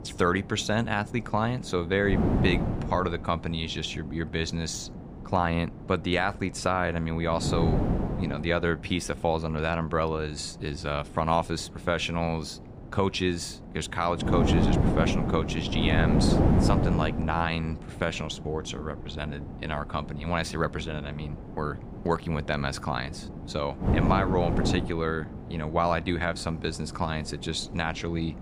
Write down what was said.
Thirty percent athlete client, so a very big part of the company is just your your business client. But the athlete side, I mean, we also you know the other piece that falls under that umbrella is is uh, front office professionals, coaches. There's college coaches, there's professional coaches, GMs. Something like nine professional sports are represented in our company. And when I say represented, I mean we're. Working with them as clients. So in my role in particular, you know, while I do have some business clients that just naturally